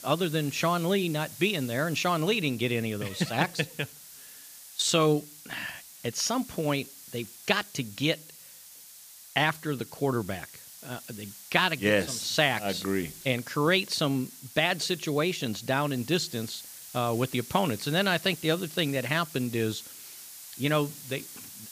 Other than Sean Lee not being there, and Sean Lee didn't get any of those sacks. so, at some point, they've got to get after the quarterback. Uh, they got to get yes, some sacks. I agree. And create some bad situations down in distance uh, with the opponents. And then I think the other thing that happened is, you know, they.